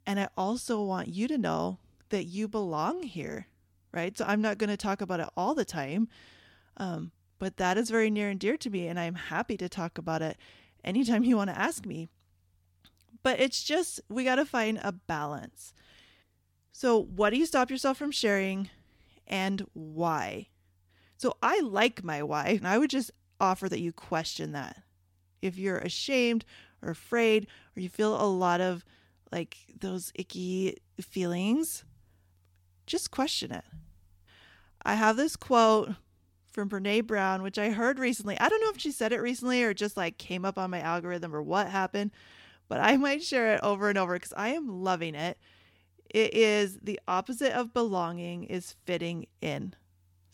and I also want you to know that you belong here, right? So I'm not going to talk about it all the time, um, but that is very near and dear to me. And I'm happy to talk about it anytime you want to ask me. But it's just, we got to find a balance. So, what do you stop yourself from sharing and why? So, I like my why, and I would just offer that you question that. If you're ashamed or afraid or you feel a lot of, like those icky feelings, just question it. I have this quote from Brene Brown, which I heard recently. I don't know if she said it recently or just like came up on my algorithm or what happened, but I might share it over and over because I am loving it. It is the opposite of belonging is fitting in.